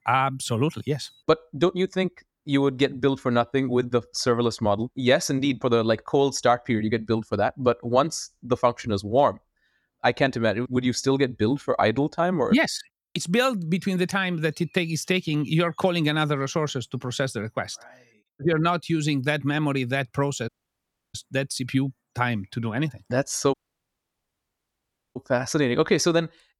Absolutely. Yes. But don't you think you would get billed for nothing with the serverless model? Yes, indeed for the like cold start period you get billed for that, but once the function is warm, I can't imagine would you still get billed for idle time or Yes. It's billed between the time that it take, it's taking you are calling another resources to process the request. Right you are not using that memory, that process, that CPU time to do anything. That's so fascinating. Okay, so then